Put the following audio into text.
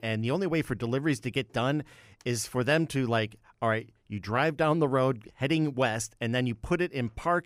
and the only way for deliveries to get done is for them to like, all right, you drive down the road heading west, and then you put it in park